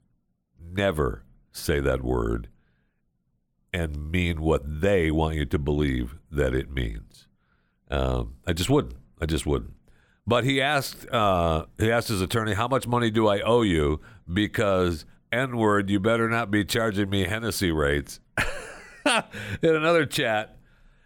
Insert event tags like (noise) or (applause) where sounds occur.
never say that word and mean what they want you to believe that it means. Um, I just wouldn't. I just wouldn't. But he asked. Uh, he asked his attorney, "How much money do I owe you?" Because N-word, you better not be charging me Hennessy rates. (laughs) In another chat,